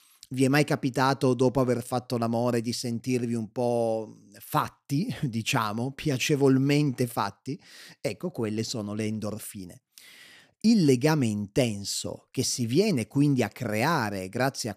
Vi è mai capitato, dopo aver fatto l'amore, di sentirvi un po' fatti, diciamo, piacevolmente fatti? Ecco, quelle sono le endorfine. Il legame intenso che si viene quindi a creare grazie a